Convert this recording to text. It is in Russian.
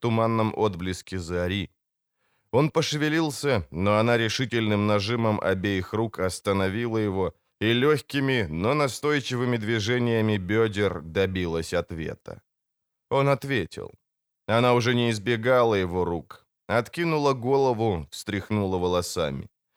туманном отблеске зари. Он пошевелился, но она решительным нажимом обеих рук остановила его и легкими, но настойчивыми движениями бедер добилась ответа. Он ответил. Она уже не избегала его рук, откинула голову, встряхнула волосами.